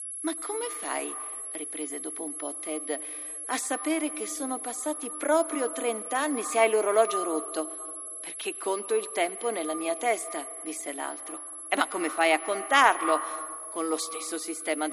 Ma come fai, riprese dopo un po Ted, a sapere che sono passati proprio trent'anni se hai l'orologio rotto? Perché conto il tempo nella mia testa, disse l'altro. E ma come fai a contarlo? Con lo stesso sistema